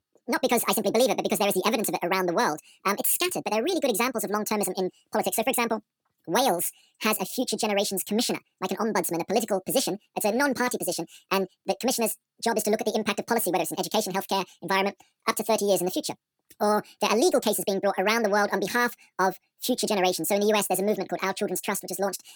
not because i simply believe it, but because there is the evidence of it around the world. Um, it's scattered, but there are really good examples of long-termism in politics. so, for example, wales has a future generations commissioner, like an ombudsman, a political position. it's a non-party position. and the commissioner's job is to look at the impact of policy, whether it's in education, healthcare, environment, up to 30 years in the future. Or there are legal cases being brought around the world on behalf of future generations. So, in the US, there's a movement called Our Children's Trust, which has launched